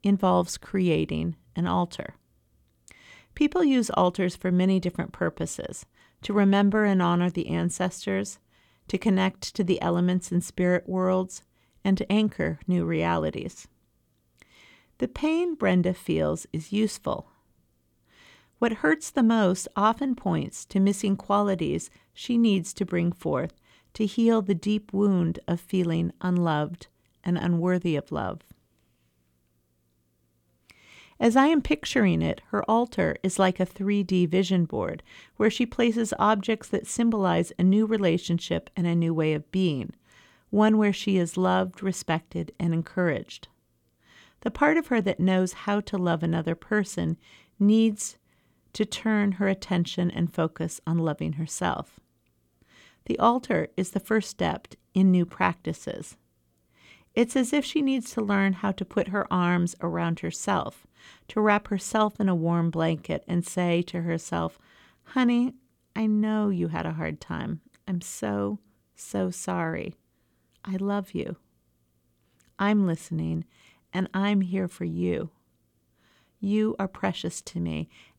involves creating an altar. People use altars for many different purposes to remember and honor the ancestors. To connect to the elements and spirit worlds, and to anchor new realities. The pain Brenda feels is useful. What hurts the most often points to missing qualities she needs to bring forth to heal the deep wound of feeling unloved and unworthy of love. As I am picturing it, her altar is like a 3D vision board where she places objects that symbolize a new relationship and a new way of being, one where she is loved, respected, and encouraged. The part of her that knows how to love another person needs to turn her attention and focus on loving herself. The altar is the first step in new practices. It's as if she needs to learn how to put her arms around herself, to wrap herself in a warm blanket and say to herself, Honey, I know you had a hard time. I'm so, so sorry. I love you. I'm listening and I'm here for you. You are precious to me